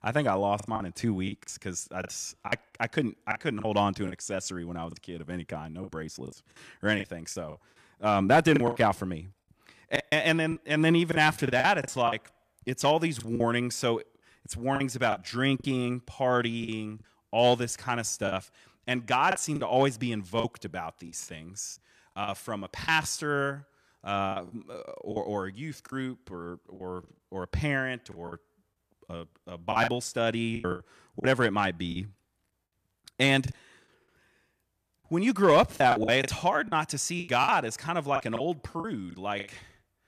I think I lost mine in two weeks because I that's I, I couldn't I couldn't hold on to an accessory when I was a kid of any kind, no bracelets or anything. So um, that didn't work out for me. A- and then and then even after that, it's like it's all these warnings. So. It, it's warnings about drinking partying all this kind of stuff and god seemed to always be invoked about these things uh, from a pastor uh, or, or a youth group or, or, or a parent or a, a bible study or whatever it might be and when you grow up that way it's hard not to see god as kind of like an old prude like